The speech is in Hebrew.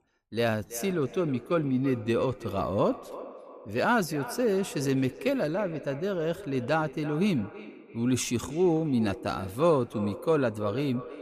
להציל אותו מכל מיני דעות רעות, ואז יוצא שזה מקל עליו את הדרך לדעת אלוהים ולשחרור מן התאוות ומכל הדברים